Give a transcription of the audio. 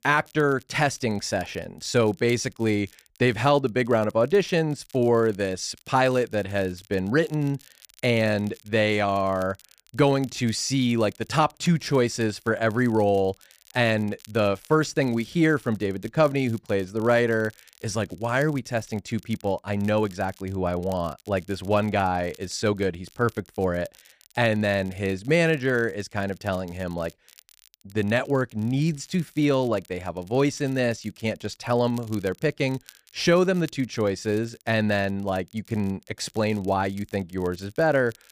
actor testing session. So basically, they've held a big round of auditions for this pilot that has been written, and they are going to see like the top two choices for every role. And the first thing we hear from David Duchovny, who plays the writer, is like, "Why are we testing two people? I know exactly who I want. Like this one guy is so good; he's perfect for it." And then his manager is kind of telling him like. The network needs to feel like they have a voice in this. You can't just tell them who they're picking. Show them the two choices, and then like you can explain why you think yours is better.